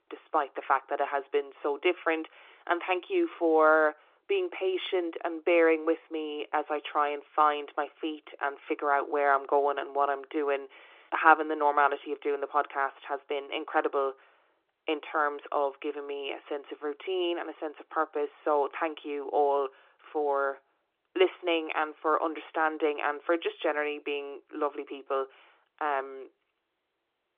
despite the fact that it has been so different. And thank you for being patient and bearing with me as I try and find my feet and figure out where I'm going and what I'm doing. Having the normality of doing the podcast has been incredible in terms of giving me a sense of routine and a sense of purpose. So thank you all for listening and for understanding and for just generally being lovely people. Um